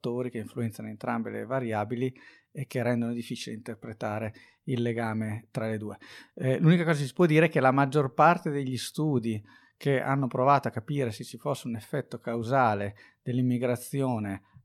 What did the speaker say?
che influenzano entrambe le variabili e che rendono difficile interpretare il legame tra le due. Eh, l'unica cosa che si può dire è che la maggior parte degli studi... Che hanno provato a capire se ci fosse un effetto causale dell'immigrazione